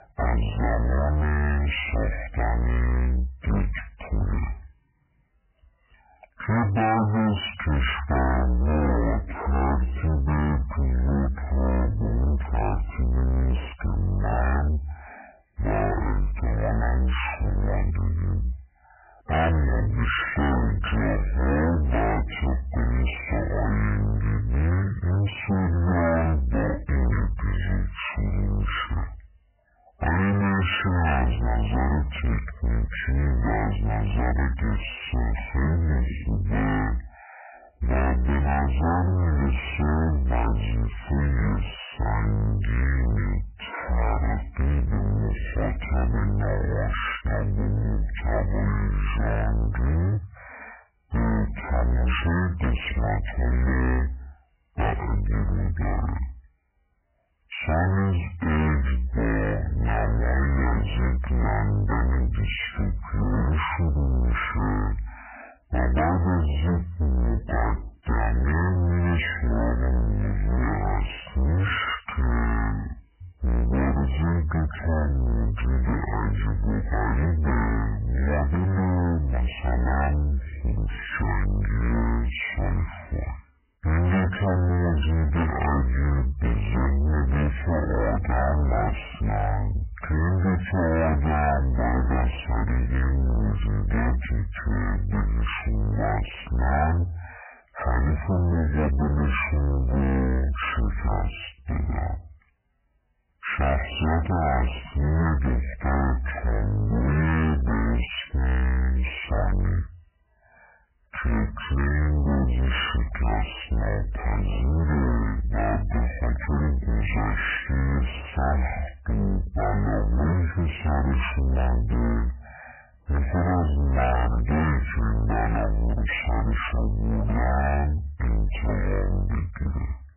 از زمان ساختن دیت پوله. توی بعضی از کشورها ترتیب اپیزودها به اون ترتیبی نیست که من و احتمالا شما دیدیم اما بیشتر جاها و طبق لیست آی ام دی بی این سریال با این اپیزود شروع میشه انیمیشن از نظر تکنیکی و از نظر قصه خیلی خوبه و به نظر میرسه وظیفه سنگین ترغیب مخاطب ناآشنا با محتوای ژانری به تماشای قسمت‌های بعدی رو داره. سانیز اج با نمایی از یک لندن دیستوپیایی شروع میشه و بعد از یک مقدمه میره سراغ موضوع اصلیش که مبارزه دوتا موجود عجیب و غریبه معادل مثلا خروس جنگی سای فای. این دوتا موجود عجیب به ذهن دوتا آدم وصلن که این دوتا آدم باید از طریق این موجوداتی که بهشون وصلن حریف مقابلشون رو شکست بدن شخصیت اصلی دختر تامبوی به اسم سانی که توی این بازی شکست ناپذیره و به خاطر گذشته سخت و بلاهایی که سرش اومده میخواد از مردایی که این بلاها رو سرش آوردن انتقام بگیره